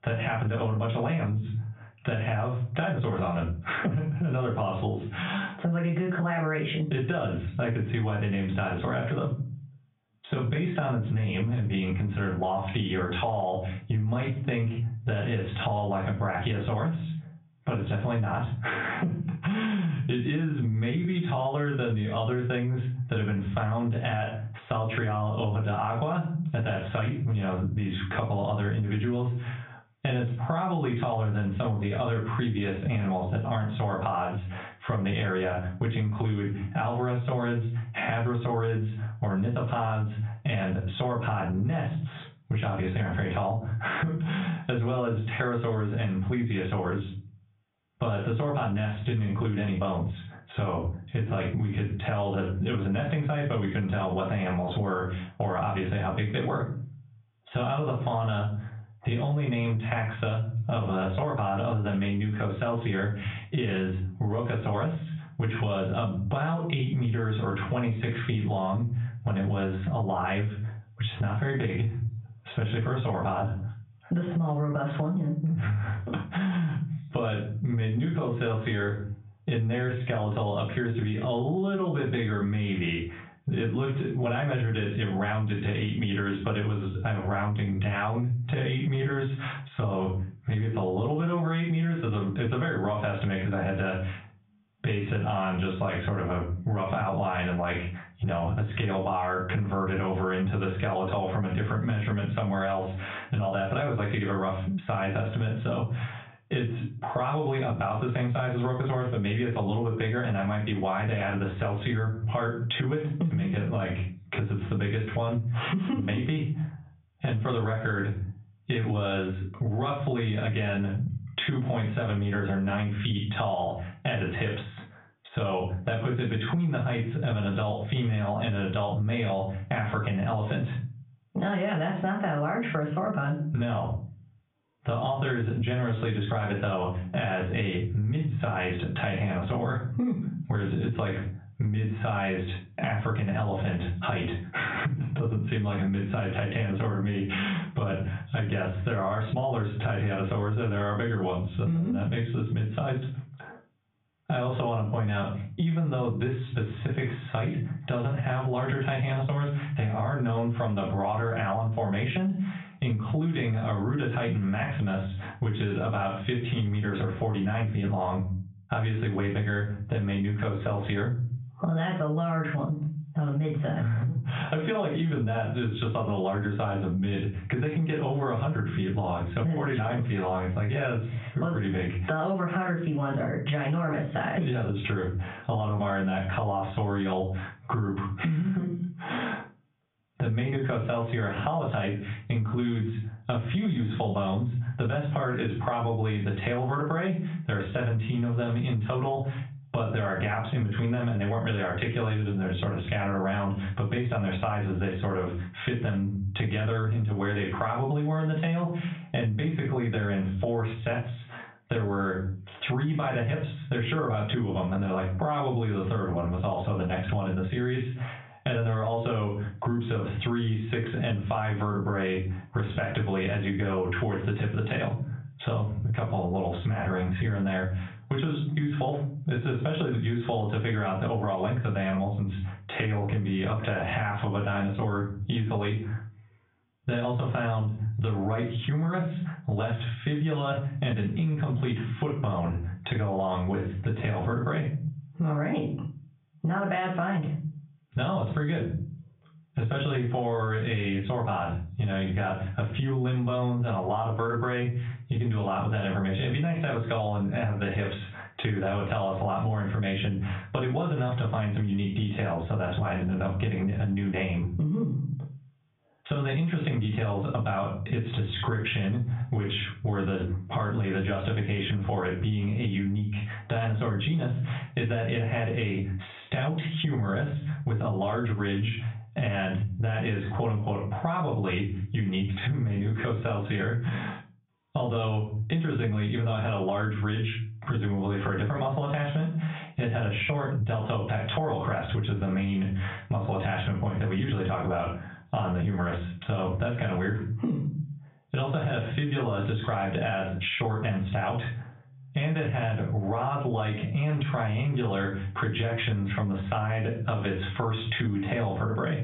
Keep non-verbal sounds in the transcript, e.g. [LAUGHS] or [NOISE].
that happen to own a bunch of lands that have dinosaurs on them [LAUGHS] and other fossils sounds like a good collaboration it does i can see why they named a dinosaur after them so based on its name and being considered lofty or tall you might think that it's tall like a brachiosaurus but it's definitely not [LAUGHS] it is maybe taller than the other things that have been found at Saltrial Ojo de Agua at that site. You know these couple of other individuals, and it's probably taller than some of the other previous animals that aren't sauropods from the area, which include alvarosaurids, hadrosaurids, ornithopods, and sauropod nests, which obviously aren't very tall, [LAUGHS] as well as pterosaurs and plesiosaurs. But the sauropod nest didn't include any bones, so it's like we could tell that it was a nesting site but we couldn't tell what the animals were or obviously how big they were so out of the fauna the only named taxa of a sauropod other than celsior is Rocosaurus, which was about eight meters or 26 feet long when it was alive which is not very big especially for a sauropod the small robust one yeah [LAUGHS] [LAUGHS] but celsior... In their skeletal appears to be a little bit bigger, maybe. It looked, when I measured it, it rounded to eight meters, but it was a rounding down to eight meters. So maybe it's a little bit over eight meters. It's a, it's a very rough estimate because I had to base it on just like sort of a rough outline and like, you know, a scale bar converted over into the skeletal from a different measurement somewhere else and all that. But I always like to give a rough size estimate. So. It's probably about the same size as Rokosaurus, but maybe it's a little bit bigger. And that might be why they added the Celsius part to it mm-hmm. to make it like, because it's the biggest one. Maybe. [LAUGHS] and for the record, it was roughly, again, 2.7 meters or nine feet tall at its hips. So that puts it between the heights of an adult female and an adult male African elephant. Oh, yeah. That's not that large for a sauropod. No. The authors generously describe it, though, as a mid sized titanosaur, hmm. where it's like mid sized African elephant height. [LAUGHS] doesn't seem like a mid sized titanosaur to me, but I guess there are smaller titanosaurs and there are bigger ones. So mm-hmm. then that makes this mid sized. I also want to point out even though this specific site doesn't have larger titanosaurs, they are known from the broader Allen Formation. Including a Ruta Titan Maximus, which is about 15 meters or 49 feet long, obviously, way bigger than Maynuko Celsius. Well, that's a large one, not a mid size one. [LAUGHS] I feel like even that is just on the larger size of mid because they can get over 100 feet long. So that's 49 true. feet long, it's like, yeah, it's pretty, well, pretty big. The over 100 feet ones are ginormous size. [LAUGHS] yeah, that's true. A lot of them are in that colossorial group. [LAUGHS] mm-hmm. The Mainucossier holotype includes a few useful bones. The best part is probably the tail vertebrae. There are 17 of them in total, but there are gaps in between them and they weren't really articulated and they're sort of scattered around. But based on their sizes, they sort of fit them together into where they probably were in the tail. And basically they're in four sets. There were three by the hips. They're sure about two of them. And they're like, probably the third one was also the next one in the series. And then there were also groups of three, six, and five vertebrae, respectively, as you go towards the tip of the tail. So a couple of little smatterings here and there, which was useful. It's especially useful to figure out the overall length of the animal, since tail can be up to half of a dinosaur easily. They also found the right humerus, left fibula, and an incomplete foot bone to go along with the tail vertebrae. All right. Not a bad find. No, it's pretty good, especially for a sauropod. You know, you've got a few limb bones and a lot of vertebrae. You can do a lot with that information. It'd be nice to have a skull and have the hips too. That would tell us a lot more information, but it was enough to find some unique details. So that's why I ended up getting a new name. Mm-hmm. Some of the interesting details about its description, which were the partly the justification for it being a unique dinosaur genus is that it had a stout humerus with a large ridge and that is quote unquote probably unique to here. although interestingly even though it had a large ridge presumably for a different muscle attachment it had a short deltopectoral crest which is the main muscle attachment point that we usually talk about on the humerus so that's kind of weird hmm. It also had a fibula described as short and stout and it had rod-like and triangular projections from the side of its first two tail vertebrae.